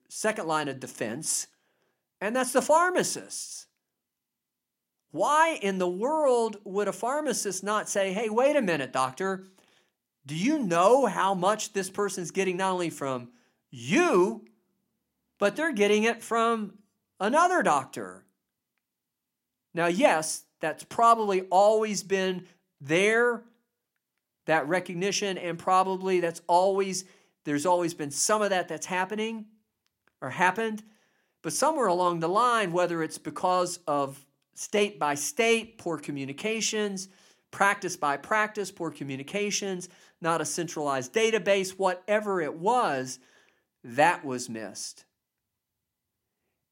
second line of defense. and that's the pharmacists. why in the world would a pharmacist not say, hey, wait a minute, doctor, do you know how much this person's getting not only from you, but they're getting it from another doctor? Now, yes, that's probably always been there, that recognition, and probably that's always, there's always been some of that that's happening or happened. But somewhere along the line, whether it's because of state by state, poor communications, practice by practice, poor communications, not a centralized database, whatever it was, that was missed.